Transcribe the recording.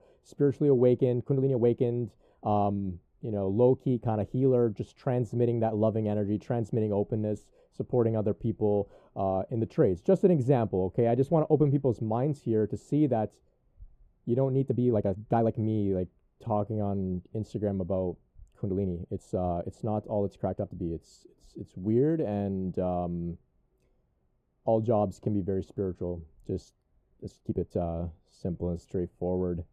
spiritually awakened kundalini awakened um, you know low-key kind of healer just transmitting that loving energy transmitting openness supporting other people uh, in the trades just an example okay i just want to open people's minds here to see that you don't need to be like a guy like me, like talking on Instagram about Kundalini. It's uh, it's not all it's cracked up to be. It's it's it's weird, and um, all jobs can be very spiritual. Just just keep it uh, simple and straightforward.